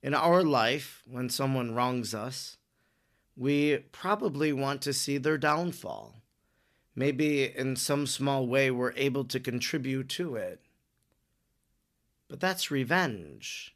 In our life, when someone wrongs us, we probably want to see their downfall. Maybe in some small way we're able to contribute to it. But that's revenge.